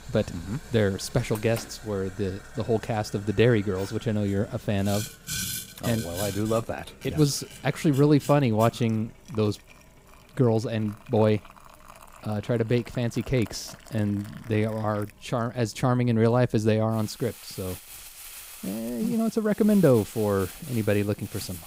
But mm-hmm. their special guests were the, the whole cast of the Dairy Girls, which I know you're a fan of. And oh, well, I do love that. It yeah. was actually really funny watching those. Girls and boy uh, try to bake fancy cakes, and they are char- as charming in real life as they are on script. So, eh, you know, it's a recommendo for anybody looking for some